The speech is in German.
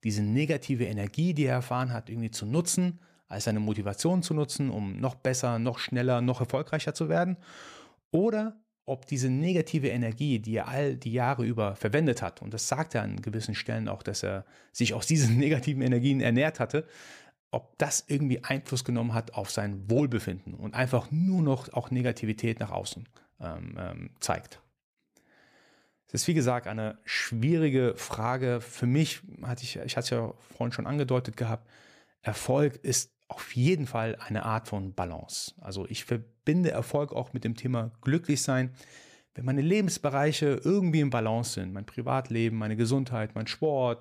diese negative Energie, die er erfahren hat, irgendwie zu nutzen als eine Motivation zu nutzen, um noch besser, noch schneller, noch erfolgreicher zu werden, oder ob diese negative Energie, die er all die Jahre über verwendet hat, und das sagt er an gewissen Stellen auch, dass er sich aus diesen negativen Energien ernährt hatte, ob das irgendwie Einfluss genommen hat auf sein Wohlbefinden und einfach nur noch auch Negativität nach außen ähm, zeigt. Es ist wie gesagt eine schwierige Frage. Für mich hatte ich, ich hatte es ja vorhin schon angedeutet gehabt, Erfolg ist auf jeden Fall eine Art von Balance. Also ich verbinde Erfolg auch mit dem Thema glücklich sein. Wenn meine Lebensbereiche irgendwie im Balance sind, mein Privatleben, meine Gesundheit, mein Sport,